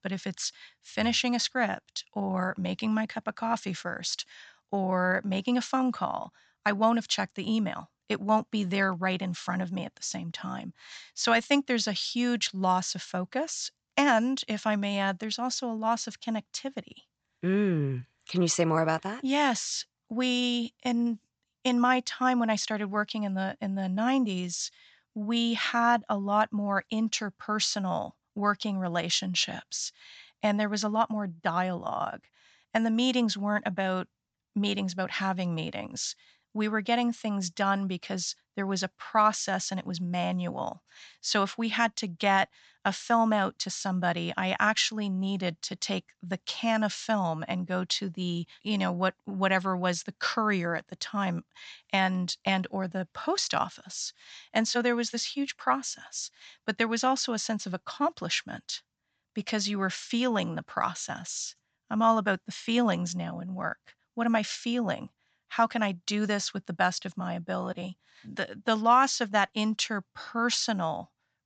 But if it's finishing a script or making my cup of coffee first or making a phone call, I won't have checked the email. It won't be there right in front of me at the same time. So, I think there's a huge loss of focus. And if I may add, there's also a loss of connectivity. Mm. Can you say more about that? Yes we in in my time when i started working in the in the 90s we had a lot more interpersonal working relationships and there was a lot more dialogue and the meetings weren't about meetings about having meetings we were getting things done because there was a process and it was manual. So if we had to get a film out to somebody, I actually needed to take the can of film and go to the, you know, what whatever was the courier at the time and and or the post office. And so there was this huge process, but there was also a sense of accomplishment because you were feeling the process. I'm all about the feelings now in work. What am I feeling? How can I do this with the best of my ability? The, the loss of that interpersonal